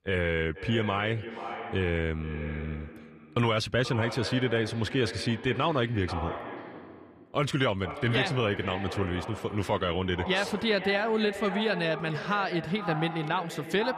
øh, PMI. Øh, og nu er Sebastian her ikke til at sige det i dag, så måske jeg skal sige, det er et navn og ikke en virksomhed. Undskyld lige omvendt. Den ja. virksomhed er ikke et navn, naturligvis. Nu, for, nu får jeg rundt i det. Ja, fordi det er jo lidt forvirrende, at man har et helt almindeligt navn som Philip,